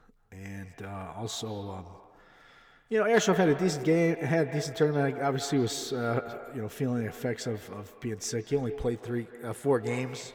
and uh also um you know, Ashov had a decent game, had a decent tournament. I obviously, was uh, you know feeling the effects of, of being sick. He only played three, uh, four games.